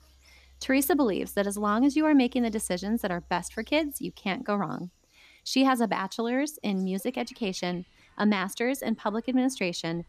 Teresa believes that as long as you are making the decisions that are best for kids, you can't go wrong. She has a bachelor's in music education, a master's in public administration,